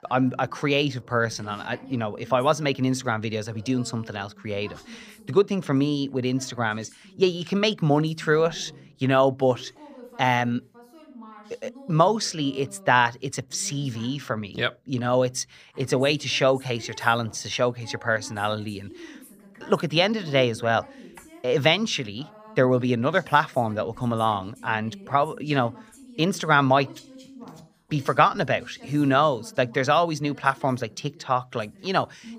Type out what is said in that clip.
I'm a creative person and I, you know if I wasn't making Instagram videos I'd be doing something else creative the good thing for me with Instagram is yeah you can make money through it you know but um mostly it's that it's a CV for me yeah you know it's it's a way to showcase your talents to showcase your personality and look at the end of the day as well eventually there will be another platform that will come along and probably you know instagram might be forgotten about who knows like there's always new platforms like tiktok like you know